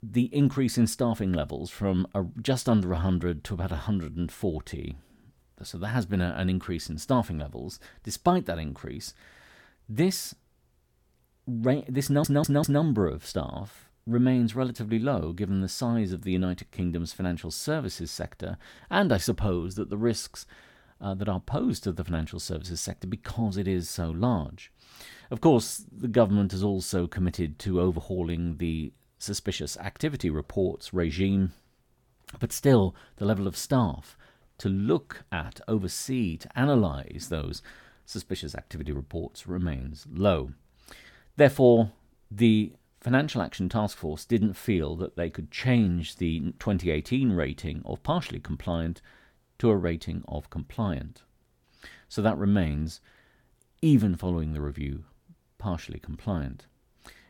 the increase in staffing levels from just under 100 to about 140, so there has been a, an increase in staffing levels, despite that increase, this this number of staff remains relatively low given the size of the United Kingdom's financial services sector and I suppose that the risks uh, that are posed to the financial services sector because it is so large. Of course, the government has also committed to overhauling the suspicious activity reports regime. But still, the level of staff to look at, oversee, to analyze those suspicious activity reports remains low. Therefore, the financial action task force didn't feel that they could change the 2018 rating of partially compliant to a rating of compliant. So that remains, even following the review, partially compliant.